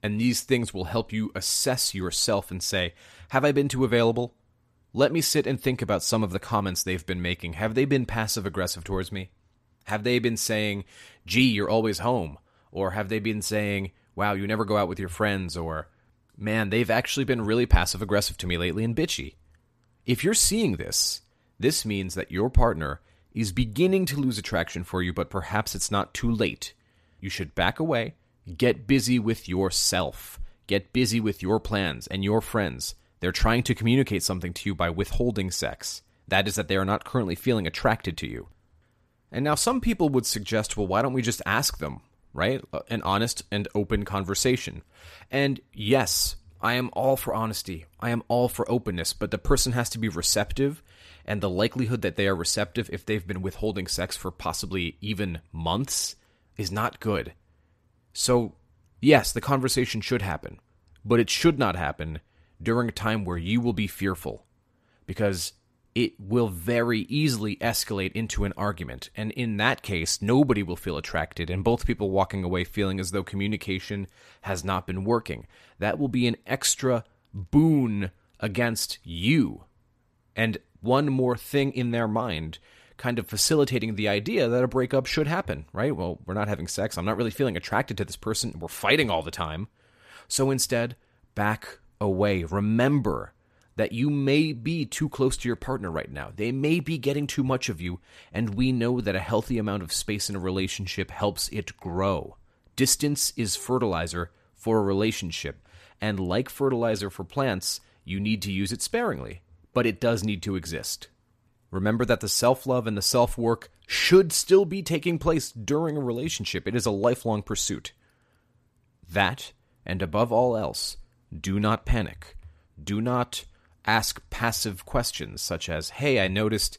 and these things will help you assess yourself and say, have I been too available? Let me sit and think about some of the comments they've been making. Have they been passive aggressive towards me? Have they been saying, gee, you're always home? Or have they been saying, wow, you never go out with your friends? Or, man, they've actually been really passive aggressive to me lately and bitchy. If you're seeing this, this means that your partner is beginning to lose attraction for you, but perhaps it's not too late. You should back away, get busy with yourself, get busy with your plans and your friends. They're trying to communicate something to you by withholding sex. That is, that they are not currently feeling attracted to you. And now, some people would suggest well, why don't we just ask them, right? An honest and open conversation. And yes, I am all for honesty. I am all for openness, but the person has to be receptive. And the likelihood that they are receptive if they've been withholding sex for possibly even months is not good. So, yes, the conversation should happen, but it should not happen. During a time where you will be fearful because it will very easily escalate into an argument. And in that case, nobody will feel attracted, and both people walking away feeling as though communication has not been working. That will be an extra boon against you. And one more thing in their mind kind of facilitating the idea that a breakup should happen, right? Well, we're not having sex. I'm not really feeling attracted to this person. We're fighting all the time. So instead, back. Away. Remember that you may be too close to your partner right now. They may be getting too much of you, and we know that a healthy amount of space in a relationship helps it grow. Distance is fertilizer for a relationship, and like fertilizer for plants, you need to use it sparingly, but it does need to exist. Remember that the self love and the self work should still be taking place during a relationship. It is a lifelong pursuit. That, and above all else, do not panic. Do not ask passive questions such as, "Hey, I noticed